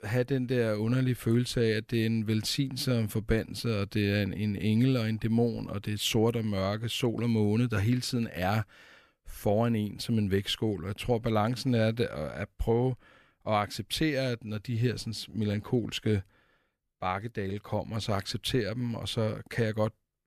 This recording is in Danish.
have den der underlige følelse af, at det er en velsignelse og en forbandelse, og det er en, en, engel og en dæmon, og det er sort og mørke sol og måne, der hele tiden er foran en som en vægtskål. Og jeg tror, balancen er det, at, at, prøve at acceptere, at når de her melankolske bakkedale kommer, så accepterer jeg dem, og så kan jeg godt